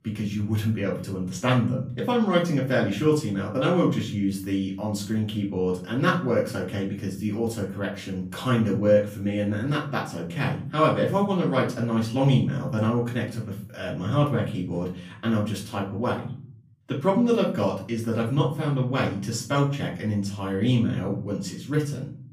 because you wouldn't be able to understand them. If I'm writing a fairly short email, then I will just use the on screen keyboard and that works okay because the auto correction kind of worked for me and, and that, that's okay. However, if I want to write a nice long email, then I will connect up a, uh, my hardware keyboard and I'll just type away. The problem that I've got is that I've not found a way to spell check an entire email once it's written.